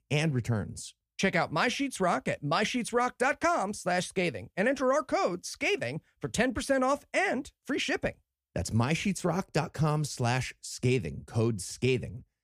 and returns. Check out MySheetsRock at MySheetsRock.com slash scathing and enter our code SCATHING for 10% off and free shipping. That's MySheetsRock.com slash scathing, code SCATHING.